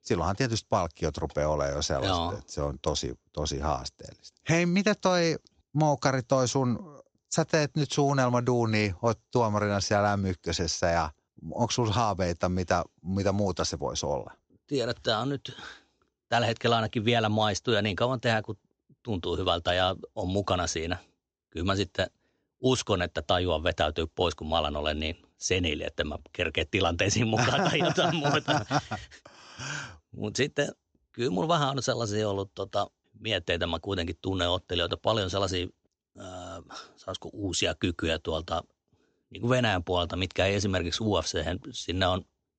silloinhan tietysti palkkiot rupeaa olemaan jo sellaista, että se on tosi, tosi, haasteellista. Hei, mitä toi moukari toi sun, sä teet nyt suunnelma duuni, tuomarina siellä m ja onko sun haaveita, mitä, mitä muuta se voisi olla? Tiedät, tää on nyt tällä hetkellä ainakin vielä maistuja niin kauan tehdä, kun tuntuu hyvältä ja on mukana siinä. Kyllä mä sitten Uskon, että tajua vetäytyy pois, kun mä olen niin senili, että mä kerkee tilanteisiin mukaan tai jotain muuta. mutta sitten, kyllä, mulla vähän on sellaisia ollut, tota, mietteitä mä kuitenkin tunnen ottelijoita. Paljon sellaisia, äh, saasko uusia kykyjä tuolta niin kuin Venäjän puolelta, mitkä ei esimerkiksi ufc sinne on,